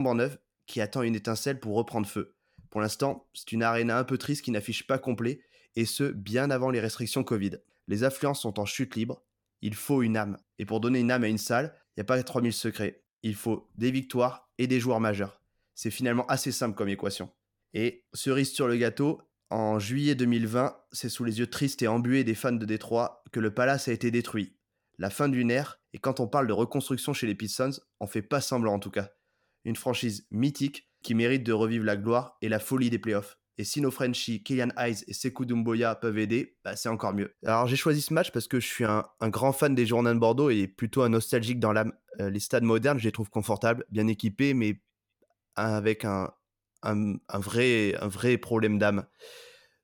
neuve qui attend une étincelle pour reprendre feu. Pour l'instant, c'est une arène un peu triste qui n'affiche pas complet et ce, bien avant les restrictions Covid. Les affluences sont en chute libre, il faut une âme. Et pour donner une âme à une salle, il n'y a pas 3000 secrets, il faut des victoires et des joueurs majeurs. C'est finalement assez simple comme équation. Et cerise sur le gâteau, en juillet 2020, c'est sous les yeux tristes et embués des fans de Détroit que le Palace a été détruit. La fin d'une ère, et quand on parle de reconstruction chez les Pistons, on fait pas semblant en tout cas. Une franchise mythique qui mérite de revivre la gloire et la folie des playoffs. Et si nos Frenchies, Killian Heise et Sekou Dumboya, peuvent aider, bah c'est encore mieux. Alors j'ai choisi ce match parce que je suis un, un grand fan des Journals de Bordeaux et plutôt un nostalgique dans l'âme. Euh, les stades modernes, je les trouve confortables, bien équipés, mais avec un, un, un, vrai, un vrai problème d'âme.